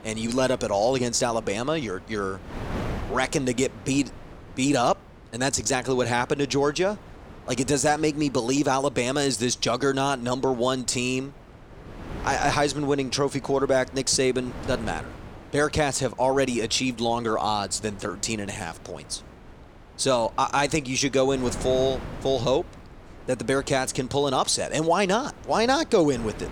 And you let up at all against Alabama? You're you're reckoned to get beat beat up, and that's exactly what happened to Georgia. Like, does that make me believe Alabama is this juggernaut number one team? I, I Heisman winning trophy quarterback Nick Saban doesn't matter. Bearcats have already achieved longer odds than 13 and a half points. So I think you should go in with full, full hope that the Bearcats can pull an upset. And why not? Why not go in with it?